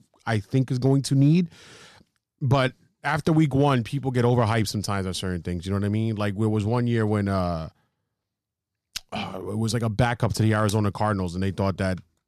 I think is going to need. But after week one, people get overhyped sometimes on certain things. You know what I mean? Like it was one year when uh it was like a backup to the Arizona Cardinals, and they thought that.